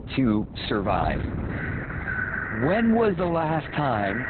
to survive. When was the last time